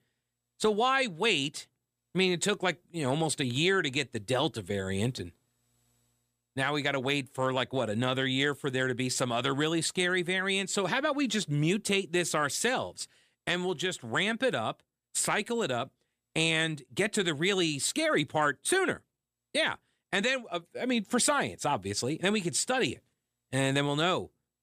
so why wait i mean it took like you know almost a year to get the delta variant and now we got to wait for like what another year for there to be some other really scary variant so how about we just mutate this ourselves and we'll just ramp it up cycle it up and get to the really scary part sooner yeah and then, I mean, for science, obviously, and we could study it. And then we'll know